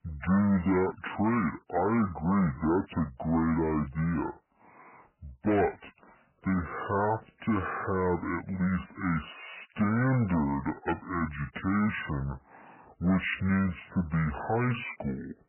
do that trade i agree that's a great idea but they have to have at least a standard of education which needs to be high school